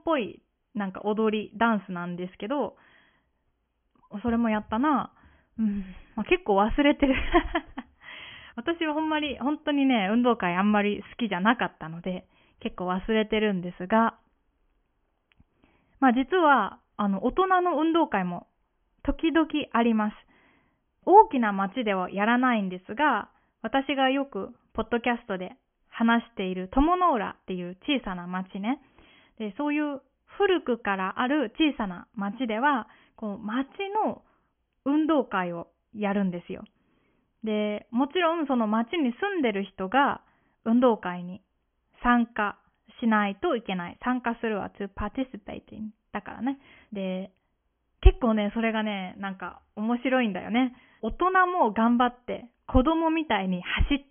ぽいなんか踊り、ダンスなんですけど、それもやったな。うんまあ、結構忘れてる 。私はほんまに本当にね運動会あんまり好きじゃなかったので結構忘れてるんですがまあ実はあの大人の運動会も時々あります大きな町ではやらないんですが私がよくポッドキャストで話しているトモノーラっていう小さな町ねでそういう古くからある小さな町ではこ町の運動会をやるんですよでもちろんその町に住んでる人が運動会に参加しないといけない参加するは t パ p a r t i だからねで結構ねそれがねなんか面白いんだよね大人も頑張って子供みたいに走っ